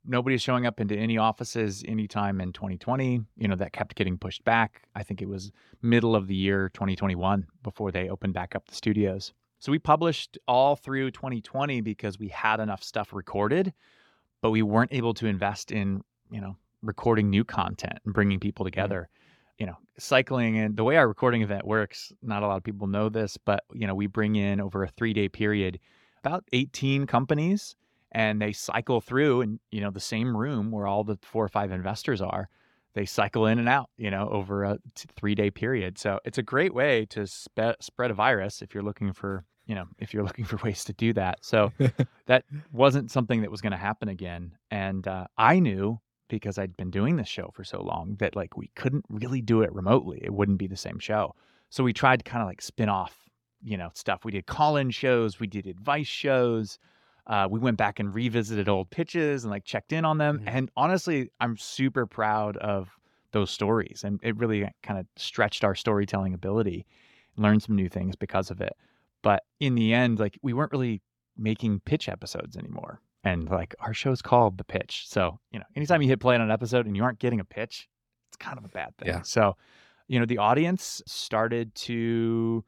nobody's showing up into any offices anytime in 2020 you know that kept getting pushed back i think it was middle of the year 2021 before they opened back up the studios so we published all through 2020 because we had enough stuff recorded but we weren't able to invest in you know recording new content and bringing people together yeah. you know cycling and the way our recording event works not a lot of people know this but you know we bring in over a three day period about 18 companies and they cycle through, and you know, the same room where all the four or five investors are. They cycle in and out, you know, over a t- three-day period. So it's a great way to spe- spread a virus if you're looking for, you know, if you're looking for ways to do that. So that wasn't something that was going to happen again. And uh, I knew because I'd been doing this show for so long that like we couldn't really do it remotely. It wouldn't be the same show. So we tried to kind of like spin off, you know, stuff. We did call-in shows. We did advice shows. Uh, we went back and revisited old pitches and like checked in on them. Mm-hmm. And honestly, I'm super proud of those stories. And it really kind of stretched our storytelling ability, learned some new things because of it. But in the end, like we weren't really making pitch episodes anymore. And like our show's called The Pitch. So, you know, anytime you hit play on an episode and you aren't getting a pitch, it's kind of a bad thing. Yeah. So, you know, the audience started to